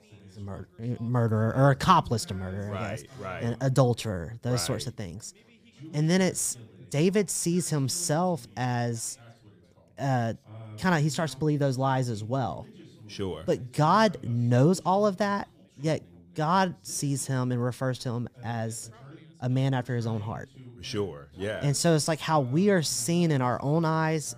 he's a mur- murderer or accomplice to murder, I right? Guess. Right, an adulterer, those right. sorts of things. And then it's David sees himself as uh, kind of he starts to believe those lies as well. Sure. But God knows all of that yet God sees him and refers to him as a man after his own heart. For sure. Yeah. And so it's like how we are seen in our own eyes